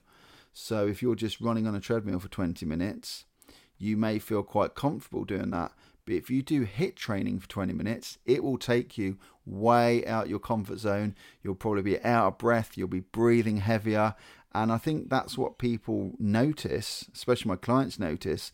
so if you're just running on a treadmill for 20 minutes, you may feel quite comfortable doing that. but if you do hit training for 20 minutes, it will take you way out your comfort zone. you'll probably be out of breath. you'll be breathing heavier. and i think that's what people notice, especially my clients notice.